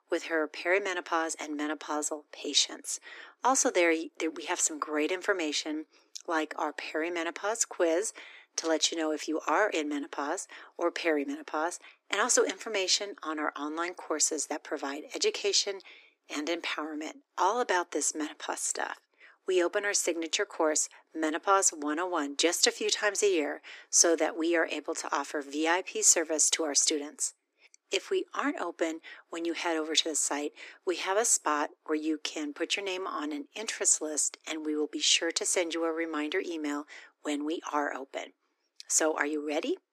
with her perimenopause and menopausal patients. Also, there, there we have some great information like our perimenopause quiz to let you know if you are in menopause or perimenopause, and also information on our online courses that provide education and empowerment all about this menopause stuff. We open our signature course Menopause 101 just a few times a year so that we are able to offer VIP service to our students. If we aren't open when you head over to the site, we have a spot where you can put your name on an interest list and we will be sure to send you a reminder email when we are open. So are you ready?